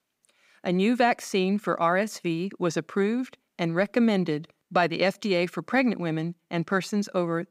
A new vaccine for RSV was approved and recommended by the FDA for pregnant women and persons over